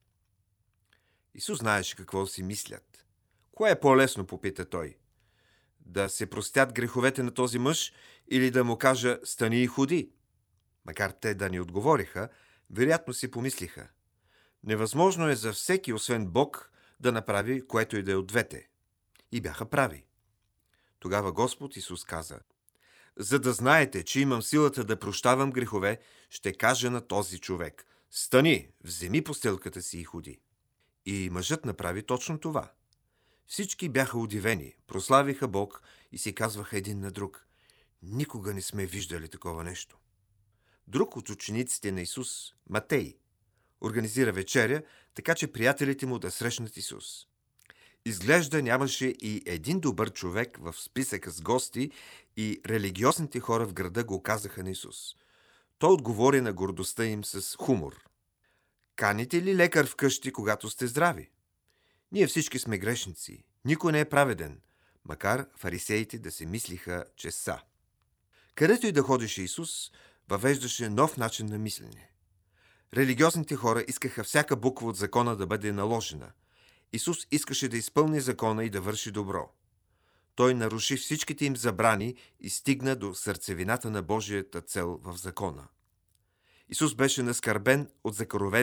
Исус знаеше какво си мислят. Кое е по-лесно, попита той. Да се простят греховете на този мъж или да му кажа Стани и ходи? Макар те да ни отговориха, вероятно си помислиха. Невъзможно е за всеки, освен Бог, да направи което и да е от двете. И бяха прави. Тогава Господ Исус каза. За да знаете, че имам силата да прощавам грехове, ще кажа на този човек: Стани, вземи постелката си и ходи. И мъжът направи точно това. Всички бяха удивени, прославиха Бог и си казваха един на друг. Никога не сме виждали такова нещо. Друг от учениците на Исус, Матей, организира вечеря, така че приятелите му да срещнат Исус. Изглежда нямаше и един добър човек в списъка с гости и религиозните хора в града го казаха на Исус. Той отговори на гордостта им с хумор. Каните ли лекар вкъщи, когато сте здрави? Ние всички сме грешници. Никой не е праведен, макар фарисеите да се мислиха, че са. Където и да ходеше Исус, въвеждаше нов начин на мислене. Религиозните хора искаха всяка буква от закона да бъде наложена – Исус искаше да изпълни закона и да върши добро. Той наруши всичките им забрани и стигна до сърцевината на Божията цел в закона. Исус беше наскърбен от